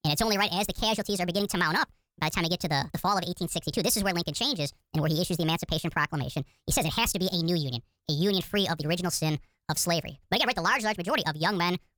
and it's only right as the casualties are beginning to mount up by the time we get to the, the fall of 1862, this is where lincoln changes and where he issues the emancipation proclamation. he says it has to be a new union, a union free of the original sin. of Of slavery. But again, right, the large, large majority of young men